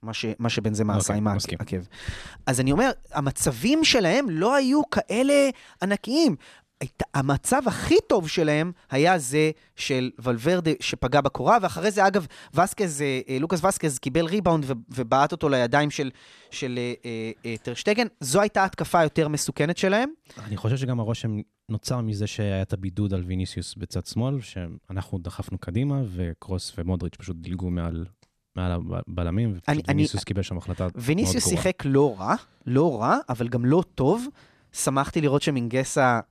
מה שבין זה מעשה עם העקב. אז אני אומר, המצבים שלהם לא היו כאלה ענקיים. המצב הכי טוב שלהם היה זה של ולברדה שפגע בקורה, ואחרי זה, אגב, וסקז, לוקאס וסקז קיבל ריבאונד ובעט אותו לידיים של, של uh, uh, טרשטגן. זו הייתה התקפה יותר מסוכנת שלהם. אני חושב שגם הרושם נוצר מזה שהיה את הבידוד על ויניסיוס בצד שמאל, שאנחנו דחפנו קדימה, וקרוס ומודריץ' פשוט דילגו מעל, מעל הבלמים, ופשוט אני, ויניסיוס אני, קיבל שם החלטה מאוד גרועה. ויניסיוס שיחק גורם. לא רע, לא רע, אבל גם לא טוב. שמחתי לראות שמינגסה אה,